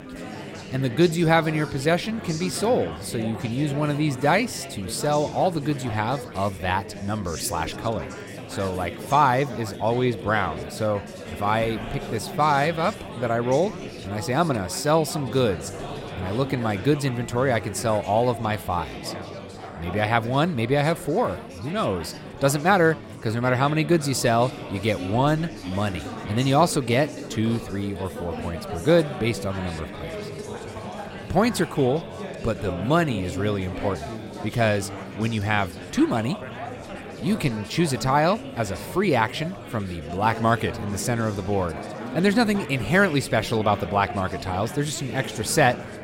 And the goods you have in your possession can be sold, so you can use one of these dice to sell all the goods you have of that number/slash/color. So, like five is always brown. So, if I pick this five up that I rolled and I say, I'm gonna sell some goods, and I look in my goods inventory, I can sell all of my fives. Maybe I have one, maybe I have four, who knows? Doesn't matter because no matter how many goods you sell, you get one money. And then you also get two, three, or four points per good based on the number of players. Points are cool, but the money is really important because when you have two money, you can choose a tile as a free action from the black market in the center of the board. And there's nothing inherently special about the black market tiles. They're just an extra set